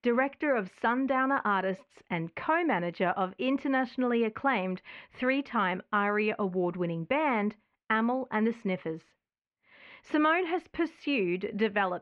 director of Sundowner Artists and co manager of internationally acclaimed three time ARIA award winning band, Amel and the Sniffers. Simone has pursued,